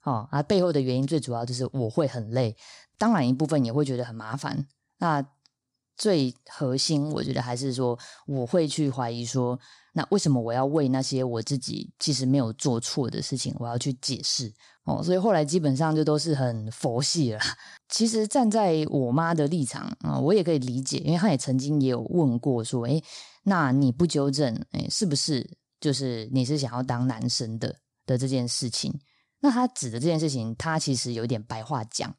哦。啊，背后的原因最主要就是我会很累，当然一部分也会觉得很麻烦。那最核心，我觉得还是说，我会去怀疑说，那为什么我要为那些我自己其实没有做错的事情，我要去解释哦？所以后来基本上就都是很佛系了。其实站在我妈的立场啊、哦，我也可以理解，因为她也曾经也有问过说，哎，那你不纠正，哎，是不是就是你是想要当男生的的这件事情？那他指的这件事情，他其实有点白话讲